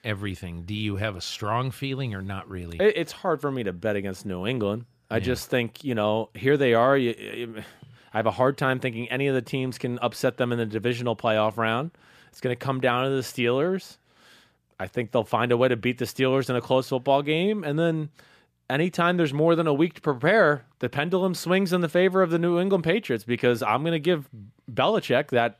everything? Do you have a strong feeling or not really? It's hard for me to bet against New England. I yeah. just think, you know, here they are. I have a hard time thinking any of the teams can upset them in the divisional playoff round. It's going to come down to the Steelers. I think they'll find a way to beat the Steelers in a close football game. And then anytime there's more than a week to prepare, the pendulum swings in the favor of the New England Patriots because I'm going to give Belichick that,